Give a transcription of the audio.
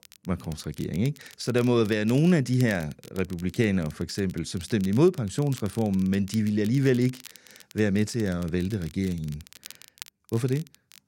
Macron's regering, ikke? Så der måtte være nogle af de her republikanere, for eksempel, som stemte imod pensionsreformen, men de ville alligevel ikke være med til at vælte regeringen. Hvorfor det?